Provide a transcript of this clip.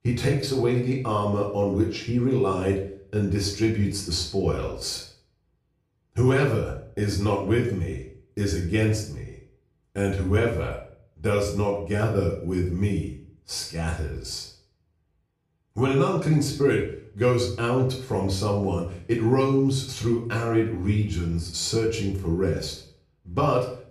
he takes away the armor on which he relied and distributes the spoils. Whoever is not with me is against me. And whoever does not gather with me scatters. When an unclean spirit goes out from someone, it roams through arid regions searching for rest. But